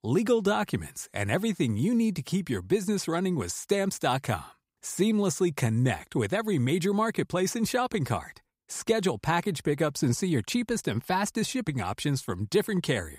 legal documents, and everything you need to keep your business running with Stamps.com seamlessly connect with every major marketplace and shopping cart. Schedule package pickups and see your cheapest and fastest shipping options from different